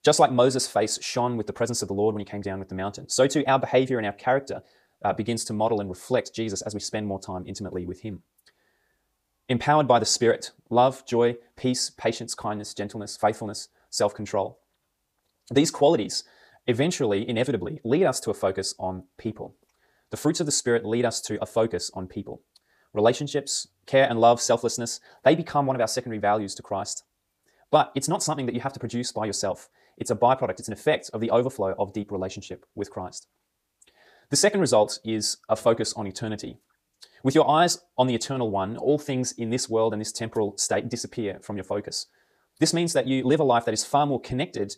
just like moses face shone with the presence of the lord when he came down with the mountain so too our behavior and our character uh, begins to model and reflect jesus as we spend more time intimately with him empowered by the spirit love joy peace patience kindness gentleness faithfulness self control these qualities Eventually, inevitably, lead us to a focus on people. The fruits of the Spirit lead us to a focus on people. Relationships, care and love, selflessness, they become one of our secondary values to Christ. But it's not something that you have to produce by yourself. It's a byproduct, it's an effect of the overflow of deep relationship with Christ. The second result is a focus on eternity with your eyes on the eternal one all things in this world and this temporal state disappear from your focus this means that you live a life that is far more connected